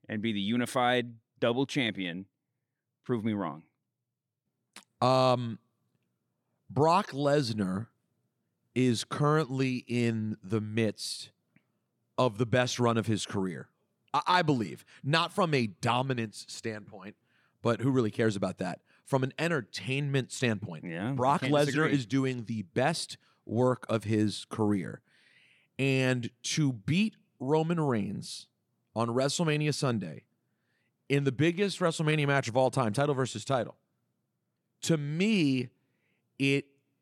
and be the unified double champion. Prove me wrong. Um, Brock Lesnar. Is currently in the midst of the best run of his career. I believe, not from a dominance standpoint, but who really cares about that? From an entertainment standpoint, yeah, Brock Lesnar is doing the best work of his career. And to beat Roman Reigns on WrestleMania Sunday in the biggest WrestleMania match of all time, title versus title, to me, it